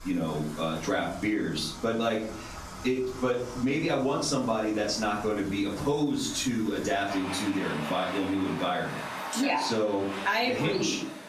you know uh, draft beers. But like it, but maybe I want somebody that's not going to be opposed to adapting to their envi- a new environment. Yeah. So the I hinge